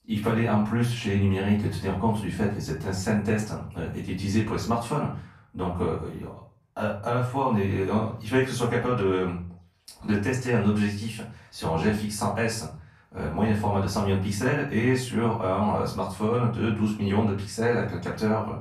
Il fallait en plus, chez les numériques, tenir compte du fait que cette scène test euh, était utilisée pour les smartphones. Donc, euh, à la fois, on est... il fallait que ce soit capable de, de tester un objectif sur un GFX100S moyen format de 100 millions de pixels et sur un smartphone de 12 millions de pixels avec un capteur